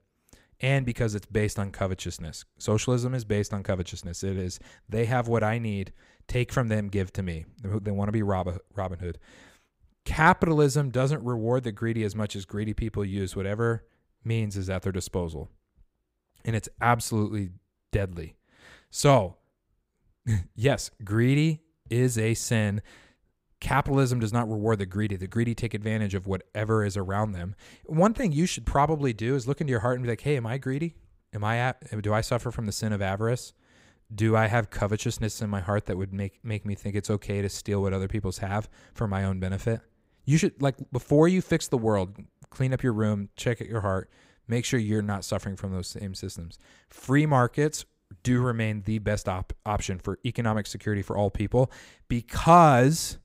and because it's based on covetousness. Socialism is based on covetousness. It is, they have what I need, take from them, give to me. They want to be Robin Hood. Capitalism doesn't reward the greedy as much as greedy people use whatever means is at their disposal. And it's absolutely deadly. So, yes, greedy is a sin capitalism does not reward the greedy the greedy take advantage of whatever is around them one thing you should probably do is look into your heart and be like hey am i greedy am i at, do i suffer from the sin of avarice do i have covetousness in my heart that would make, make me think it's okay to steal what other peoples have for my own benefit you should like before you fix the world clean up your room check at your heart make sure you're not suffering from those same systems free markets do remain the best op- option for economic security for all people because,